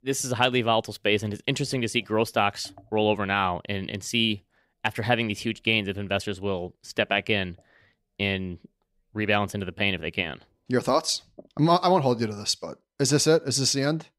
This is a highly volatile space, and it's interesting to see growth stocks roll over now and, and see, after having these huge gains, if investors will step back in, and rebalance into the pain if they can. Your thoughts? I'm not, I won't hold you to this, but is this it? Is this the end?